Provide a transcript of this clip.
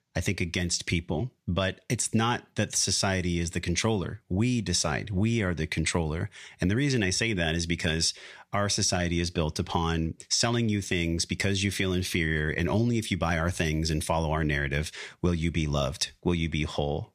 I think against people, but it's not that society is the controller. We decide, we are the controller. And the reason I say that is because. Our society is built upon selling you things because you feel inferior. And only if you buy our things and follow our narrative will you be loved. Will you be whole?